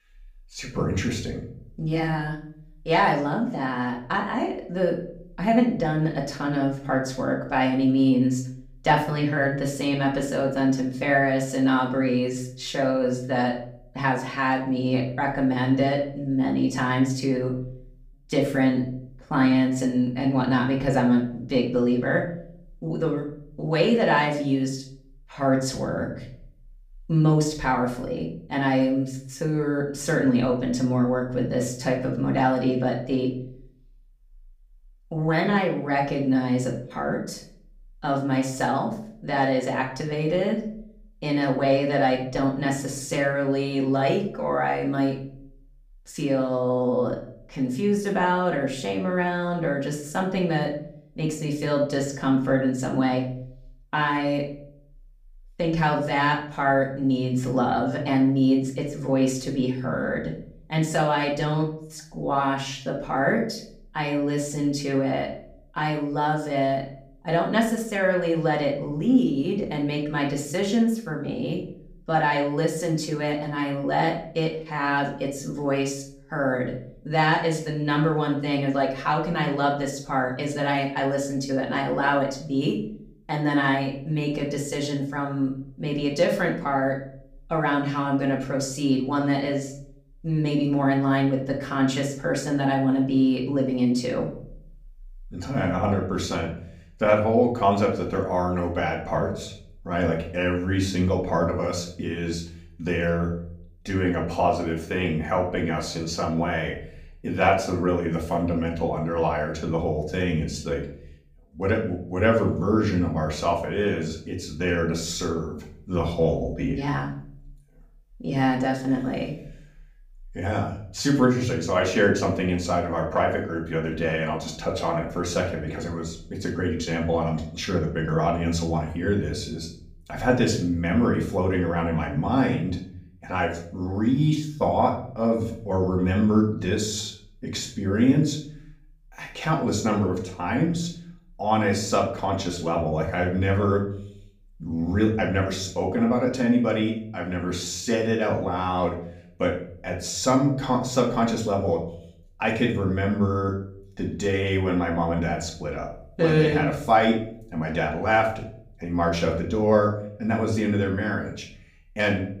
Super interesting. Yeah, yeah, I love that. I, I the I haven't done a ton of parts work by any means. Definitely heard the same episodes on Tim Ferriss and Aubrey's shows that have had me recommend it many times to different clients and and whatnot because I'm a big believer. The way that I've used parts work most powerfully. And I am sur- certainly open to more work with this type of modality. But the when I recognize a part of myself that is activated in a way that I don't necessarily like, or I might feel confused about, or shame around, or just something that makes me feel discomfort in some way, I Think how that part needs love and needs its voice to be heard. And so I don't squash the part. I listen to it. I love it. I don't necessarily let it lead and make my decisions for me, but I listen to it and I let it have its voice heard. That is the number one thing is like, how can I love this part? Is that I, I listen to it and I allow it to be and then i make a decision from maybe a different part around how i'm going to proceed one that is maybe more in line with the conscious person that i want to be living into 100% that whole concept that there are no bad parts right like every single part of us is there doing a positive thing helping us in some way that's really the fundamental underlier to the whole thing it's like what, whatever version of ourself it is it's there to serve the whole being yeah yeah definitely yeah super interesting so i shared something inside of our private group the other day and i'll just touch on it for a second because it was it's a great example and i'm sure the bigger audience will want to hear this is i've had this memory floating around in my mind and i've rethought of or remembered this experience a countless number of times on a subconscious level like i've never really i've never spoken about it to anybody i've never said it out loud but at some co- subconscious level i could remember the day when my mom and dad split up when mm. they had a fight and my dad left and he marched out the door and that was the end of their marriage and